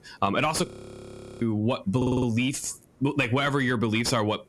um, it also what belief, like whatever your beliefs are, what